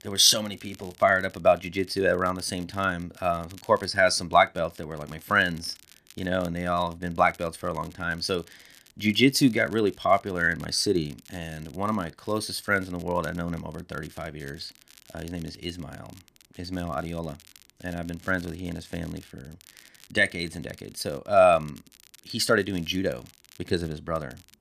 there were so many people fired up about jiu jitsu around the same time uh, corpus has some black belts that were like my friends you know and they all have been black belts for a long time so jiu jitsu got really popular in my city and one of my closest friends in the world i've known him over 35 years uh, his name is ismail ismail adiola and i've been friends with he and his family for decades and decades so um he started doing judo because of his brother